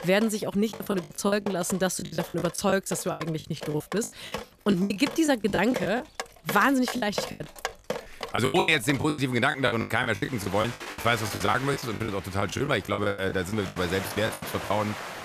werden sich auch nicht davon überzeugen lassen, dass du dich davon überzeugst, dass du eigentlich nicht doof bist. Und mir gibt dieser Gedanke wahnsinnig viel Leichtigkeit. Also, ohne jetzt den positiven Gedanken darin und um keinem ersticken zu wollen, ich weiß, was du sagen möchtest und finde es auch total schön, weil ich glaube, da sind wir wieder bei Selbstwert, Selbstvertrauen